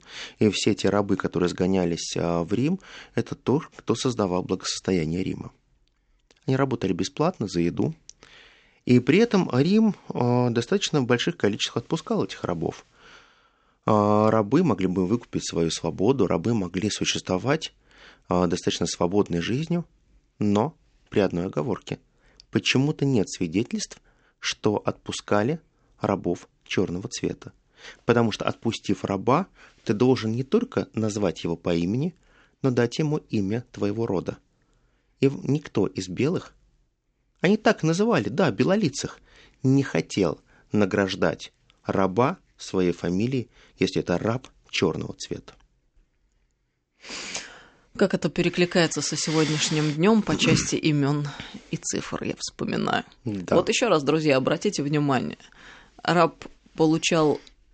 и все эти рабы, которые сгонялись в Рим, это тот, кто создавал благосостояние Рима. Они работали бесплатно за еду, и при этом Рим достаточно в больших количествах отпускал этих рабов рабы могли бы выкупить свою свободу, рабы могли существовать достаточно свободной жизнью, но при одной оговорке. Почему-то нет свидетельств, что отпускали рабов черного цвета. Потому что отпустив раба, ты должен не только назвать его по имени, но дать ему имя твоего рода. И никто из белых, они так называли, да, белолицах, не хотел награждать раба своей фамилии, если это раб черного цвета. Как это перекликается со сегодняшним днем по части имен и цифр, я вспоминаю. Да. Вот еще раз, друзья, обратите внимание: раб получал